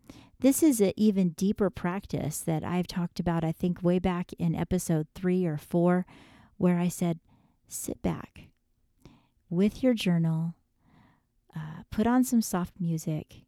This is an even deeper practice that I've talked about, I think, way back in episode three or four, where I said, sit back with your journal, uh, put on some soft music,